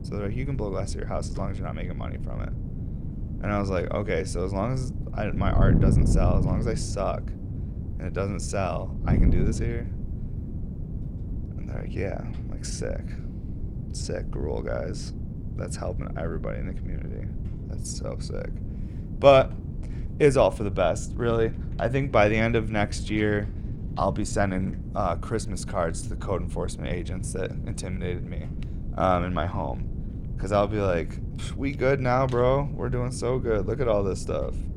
So they're like, You can blow glass at your house as long as you're not making money from it. And I was like, Okay, so as long as I, my art doesn't sell, as long as I suck and it doesn't sell, I can do this here? And they're like, Yeah, I'm like, sick. Sick rule, guys. That's helping everybody in the community. That's so sick. But it's all for the best, really. I think by the end of next year, I'll be sending uh, Christmas cards to the code enforcement agents that intimidated me um, in my home. Because I'll be like, "We good now, bro? We're doing so good. Look at all this stuff.